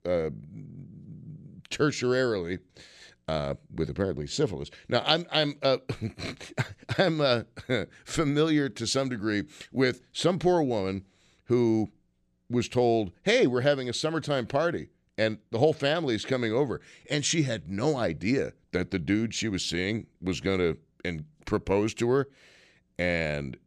tertiarily. Uh, with apparently syphilis. Now I'm I'm uh, I'm uh, familiar to some degree with some poor woman who was told, "Hey, we're having a summertime party, and the whole family is coming over," and she had no idea that the dude she was seeing was going to and propose to her, and